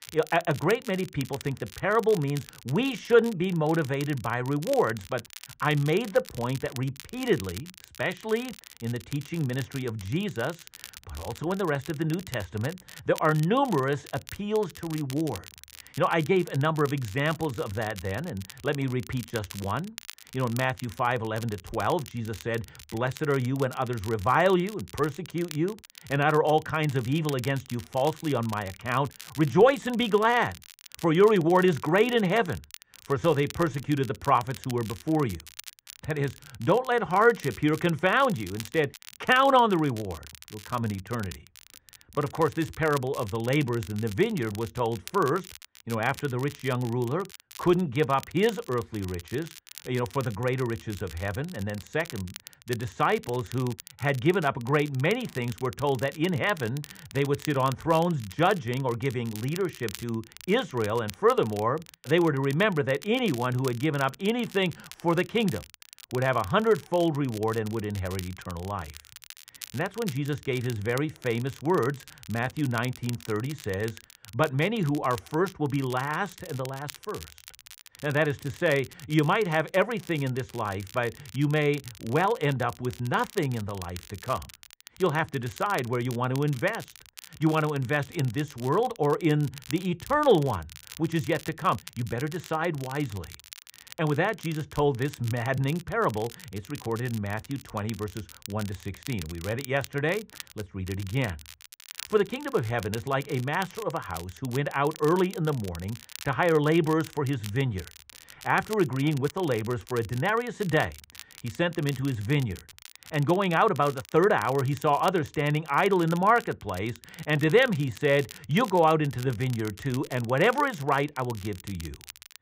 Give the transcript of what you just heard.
you know, a great many people think the parable means we shouldn't be motivated by rewards, but I made the point that repeatedly, especially in the teaching ministry of Jesus, but also in the rest of the New Testament, there are numerous appeals to reward. You know, I gave a number of examples of that then, and let me repeat just one. You know, in Matthew 5, 11 to 12, Jesus said, Blessed are you when others revile you and persecute you and utter all kinds of evil against you falsely on my account. Rejoice and be glad, for your reward is great in heaven. For so they persecuted the prophets who were before you. That is, don't let hardship here confound you. Instead, count on the reward. It'll come in eternity. But of course, this parable of the laborers in the vineyard was told first, you know, after the rich young ruler couldn't give up his earthly riches you know for the greater riches of heaven and then second the disciples who had given up a great many things were told that in heaven they would sit on thrones judging or giving leadership to israel and furthermore they were to remember that anyone who had given up anything for the kingdom would have a hundredfold reward and would inherit eternal life and that's when jesus gave his very famous words matthew 19 30 says but many who are first will be last and the last first and that is to say, you might have everything in this life, but you may well end up with nothing in the life to come. You'll have to decide where you want to invest. Do you want to invest in this world or in the eternal one, which is yet to come? You better decide wisely. And with that, Jesus told this maddening parable. It's recorded in Matthew 20, verses 1 to 16. We read it yesterday. Let's read it again. For the kingdom of heaven is like a master of a house who went out early in the morning to hire laborers for his vineyard. After agreeing with the laborers for a denarius a day, he sent them into his vineyard. And going out about the third hour, he saw others standing idle in the marketplace. And to them he said, You go out into the vineyard too, and whatever is right I will give to you.